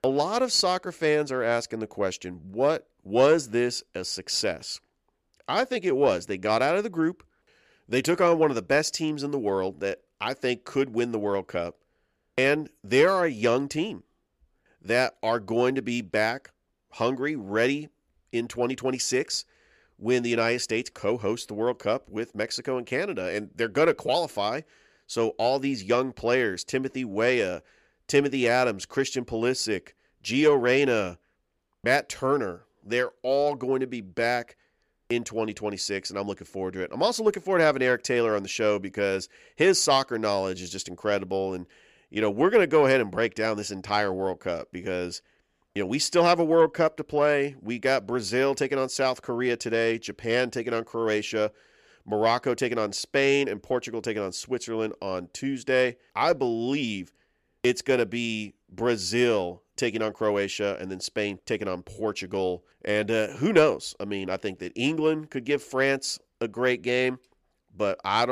A lot of soccer fans are asking the question: What was this a success? I think it was. They got out of the group. They took on one of the best teams in the world that I think could win the World Cup. And they are a young team that are going to be back, hungry, ready in 2026 when the United States co-hosts the World Cup with Mexico and Canada, and they're going to qualify. So all these young players, Timothy Weah, Timothy Adams, Christian Pulisic, Gio Reyna, Matt Turner, they're all going to be back. In 2026, and I'm looking forward to it. I'm also looking forward to having Eric Taylor on the show because his soccer knowledge is just incredible. And, you know, we're going to go ahead and break down this entire World Cup because, you know, we still have a World Cup to play. We got Brazil taking on South Korea today, Japan taking on Croatia, Morocco taking on Spain, and Portugal taking on Switzerland on Tuesday. I believe it's going to be Brazil. Taking on Croatia and then Spain taking on Portugal and uh, who knows? I mean, I think that England could give France a great game, but I